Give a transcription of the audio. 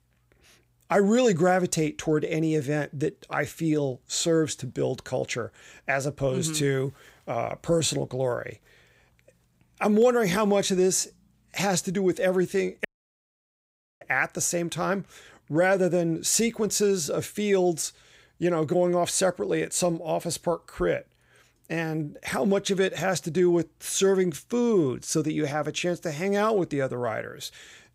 I really gravitate toward any event that I feel serves to build culture as opposed mm-hmm. to uh, personal glory. I'm wondering how much of this has to do with everything at the same time, rather than sequences of fields. You know, going off separately at some office park crit, and how much of it has to do with serving food so that you have a chance to hang out with the other riders,